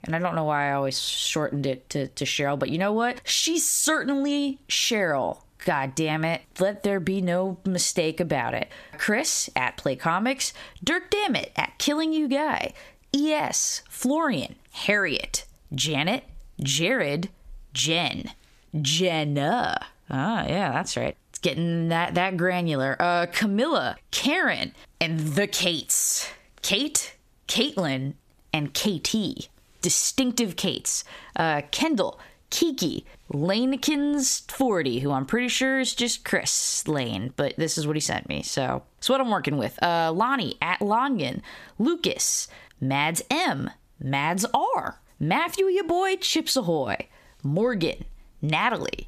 And I don't know why I always shortened it to, to Cheryl, but you know what? She's certainly Cheryl. God damn it. Let there be no mistake about it. Chris at Play Comics. Dirk Dammit at Killing You Guy. ES Florian Harriet, Janet, Jared, Jen, Jenna. Ah, yeah, that's right. It's getting that that granular. Uh Camilla, Karen, and the Kates. Kate, Caitlin, and KT. Distinctive Kates. Uh Kendall. Kiki. Lanekin's forty, who I'm pretty sure is just Chris Lane, but this is what he sent me. So it's what I'm working with. Uh Lonnie at longin Lucas, Mad's M mads r matthew your boy chips ahoy morgan natalie